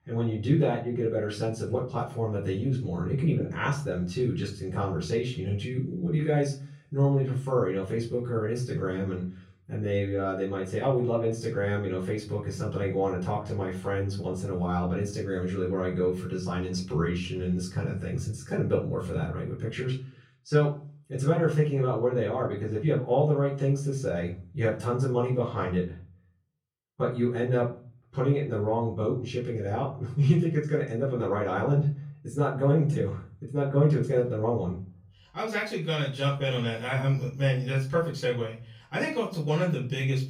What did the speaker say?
And when you do that, you get a better sense of what platform that they use more. And you can even ask them too, just in conversation, you know, do you what do you guys normally prefer? You know, Facebook or Instagram? And and they uh they might say, Oh, we love Instagram, you know, Facebook is something I go on to talk to my friends once in a while. But Instagram is really where I go for design inspiration and this kind of thing, since it's kind of built more for that, right? With pictures, so it's a matter of thinking about where they are because if you have all the right things to say, you have tons of money behind it, but you end up putting it in the wrong boat and shipping it out, you think it's going to end up on the right island, it's not going to. It's not going to, it's going to end up in the wrong one. I was actually going to jump in on that. I am man, that's a perfect segue. I think it's one of the biggest